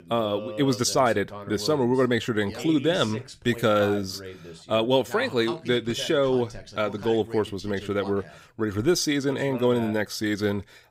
it was decided this summer we're going to make sure to include them because uh well frankly the the show uh the goal of course was to make sure that we're ready for this season and going into the next season